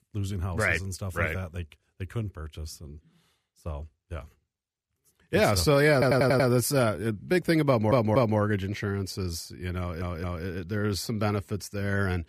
losing houses right. and stuff right. like that. They, they couldn't purchase, and so yeah, Good yeah. Stuff. So yeah, that's a uh, big thing about mortgage insurance. Is you know, it, it, there's some benefits there, and